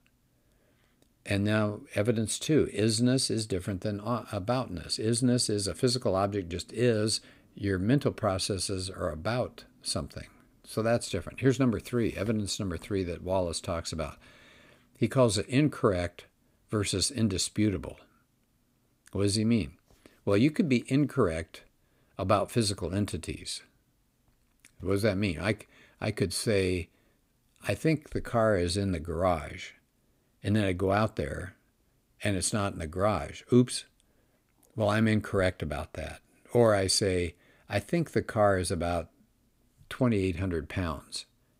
And now evidence 2. Isness is different than aboutness. Isness is a physical object just is. Your mental processes are about something. So that's different. Here's number three, evidence number three that Wallace talks about. He calls it incorrect versus indisputable. What does he mean? Well, you could be incorrect about physical entities. What does that mean? I, I could say, I think the car is in the garage, and then I go out there and it's not in the garage. Oops. Well, I'm incorrect about that. Or I say, I think the car is about 2,800 pounds